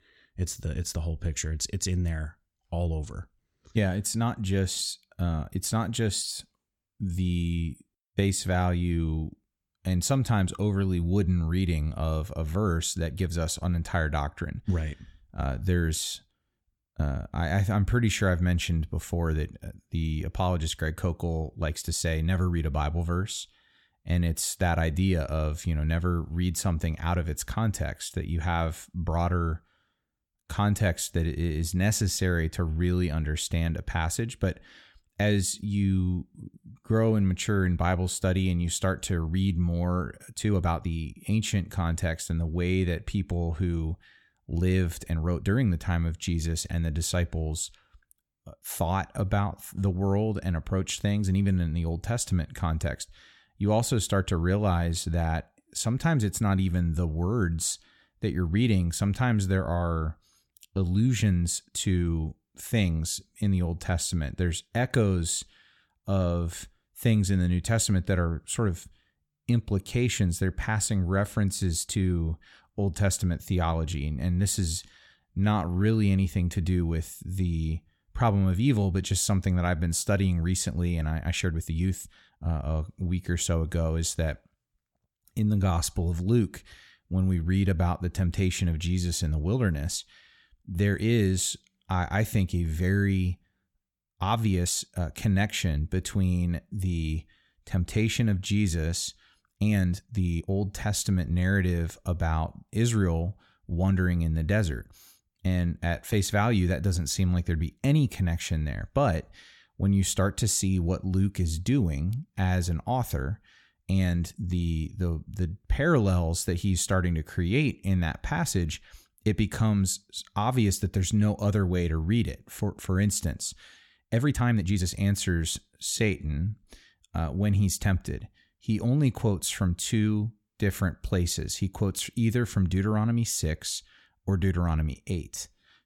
it's the it's the whole picture. It's it's in there all over. Yeah, it's not just uh, it's not just the base value and sometimes overly wooden reading of a verse that gives us an entire doctrine. Right. Uh, there's, uh, I, I'm pretty sure I've mentioned before that the apologist Greg Kokel likes to say, "Never read a Bible verse." And it's that idea of, you know, never read something out of its context. That you have broader context that it is necessary to really understand a passage. But as you grow and mature in Bible study, and you start to read more too about the ancient context and the way that people who lived and wrote during the time of Jesus and the disciples thought about the world and approached things, and even in the Old Testament context. You also start to realize that sometimes it's not even the words that you're reading. Sometimes there are allusions to things in the Old Testament. There's echoes of things in the New Testament that are sort of implications. They're passing references to Old Testament theology. And this is not really anything to do with the problem of evil, but just something that I've been studying recently and I shared with the youth. Uh, a week or so ago, is that in the Gospel of Luke, when we read about the temptation of Jesus in the wilderness, there is, I, I think, a very obvious uh, connection between the temptation of Jesus and the Old Testament narrative about Israel wandering in the desert. And at face value, that doesn't seem like there'd be any connection there. But when you start to see what Luke is doing as an author, and the, the the parallels that he's starting to create in that passage, it becomes obvious that there's no other way to read it. For for instance, every time that Jesus answers Satan uh, when he's tempted, he only quotes from two different places. He quotes either from Deuteronomy six or Deuteronomy eight.